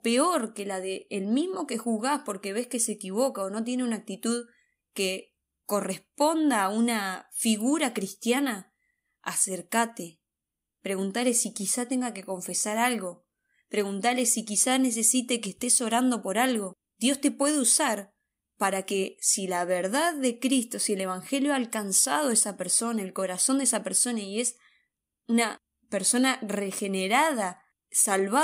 peor que la de el mismo que juzgás porque ves que se equivoca o no tiene una actitud que corresponda a una figura cristiana, acércate, preguntale si quizá tenga que confesar algo, preguntale si quizá necesite que estés orando por algo, Dios te puede usar para que si la verdad de Cristo, si el Evangelio ha alcanzado a esa persona, el corazón de esa persona y es una persona regenerada,